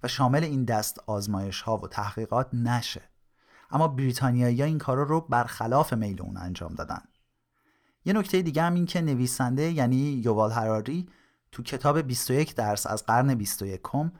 و شامل این دست آزمایش ها و تحقیقات نشه. اما بریتانیایی این کارا رو برخلاف میل اون انجام دادن. یه نکته دیگه هم این که نویسنده یعنی یووال هراری تو کتاب 21 درس از قرن 21 م